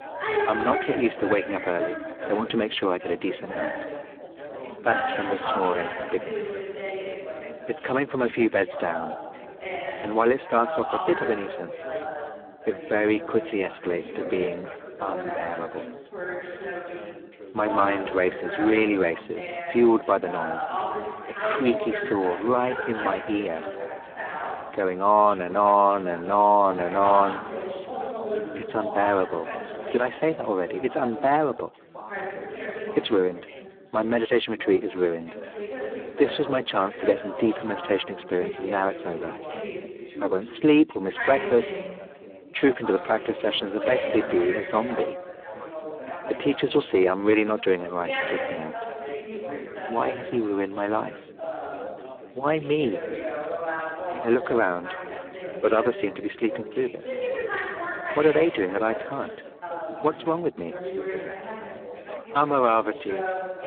I'm not yet used to waking up early, so I want to make sure I get a decent night. That's when the snoring begins. It's coming from a few beds down, and while it starts off a bit of a nuisance, it very quickly escalates to being unbearable. My mind races, really races, fueled by the noise. A creaky sore right in my ear, going on and on and on and on. It's unbearable. Did I say that already? It's unbearable. It's ruined. My meditation retreat is ruined. This was my chance to get some deeper meditation experience, and now it's over. I won't sleep, will miss breakfast, troop into the practice sessions, and basically be a zombie. The teachers will see I'm really not doing it right and kick me out. Why has he ruined my life? Why me? I look around, but others seem to be sleeping through this. What are they doing that I can't? What's wrong with me? Amaravati,